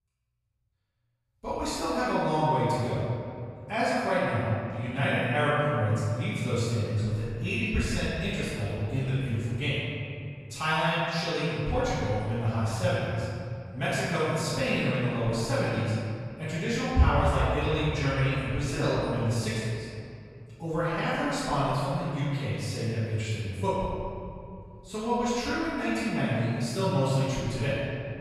But we still have a long way to go. As of right now, the United Arab Emirates leads those standings with an 80% interest level in the beautiful game. Thailand, Chile, and Portugal are in the high 70s. Mexico and Spain are in the lower 70s. And traditional powers like Italy, Germany, and Brazil are in the 60s. Over half the respondents from the UK say they're interested in football. So, what was true in 1990 is still mostly true today.